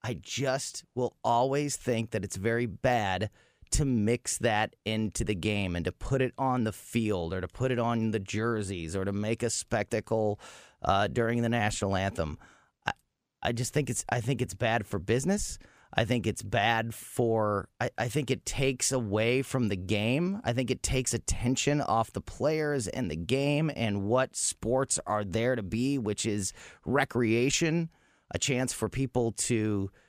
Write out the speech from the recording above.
I just will always think that it's very bad to mix that into the game and to put it on the field or to put it on the jerseys or to make a spectacle uh, during the national anthem. I, I just think it's I think it's bad for business. I think it's bad for, I, I think it takes away from the game. I think it takes attention off the players and the game and what sports are there to be, which is recreation. A chance for people to